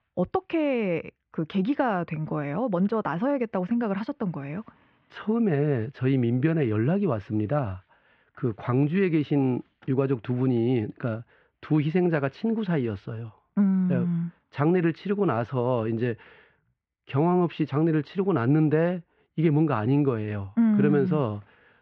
어떻게 그 계기가 된 거예요? 먼저 나서야겠다고 생각을 하셨던 거예요? 처음에 저희 민변에 연락이 왔습니다. 그 광주에 계신 유가족 두 분이, 그러니까 두 희생자가 친구 사이였어요. 음. 장례를 치르고 나서 이제 경황 없이 장례를 치르고 났는데 이게 뭔가 아닌 거예요. 음. 그러면서